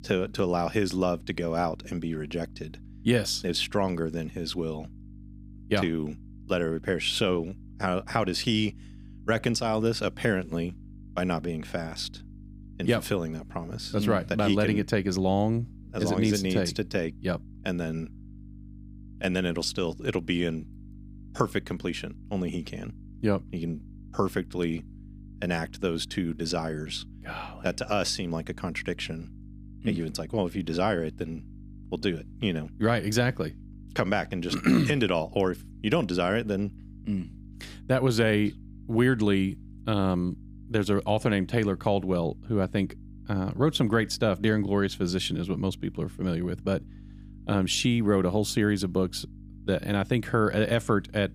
to to allow his love to go out and be rejected. Yes. It is stronger than his will yeah. to letter of repair so how, how does he reconcile this apparently by not being fast and yep. fulfilling that promise that's right you know, that he letting can, it take as long as, as, long as it needs, as it to, needs take. to take yep and then and then it'll still it'll be in perfect completion only he can yep he can perfectly enact those two desires Golly. that to us seem like a contradiction mm-hmm. it's like well if you desire it then we'll do it you know right exactly Come back and just end it all. Or if you don't desire it, then mm. that was a weirdly, um, there's an author named Taylor Caldwell who I think, uh, wrote some great stuff. Dear and Glorious Physician is what most people are familiar with, but, um, she wrote a whole series of books that, and I think her effort at